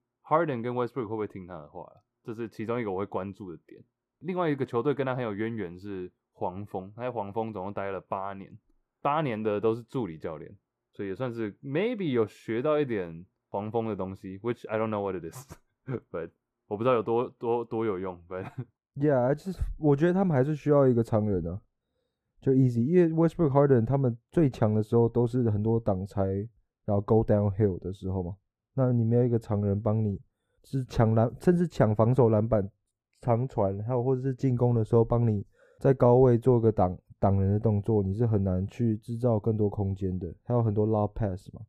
Harden 跟 Westbrook 会不会听他的话、啊、这是其中一个我会关注的点。另外一个球队跟他很有渊源是黄蜂，他在黄蜂总共待了八年，八年的都是助理教练，所以也算是 Maybe 有学到一点。防风的东西，which I don't know what it is，but 我不知道有多多多有用。But yeah，就是我觉得他们还是需要一个常人啊，就 easy，因为 Westbrook Harden 他们最强的时候都是很多挡拆，然后 go downhill 的时候嘛。那你没有一个常人帮你是抢篮，甚至抢防守篮板、长传，还有或者是进攻的时候帮你在高位做个挡挡人的动作，你是很难去制造更多空间的。还有很多 l o v pass 嘛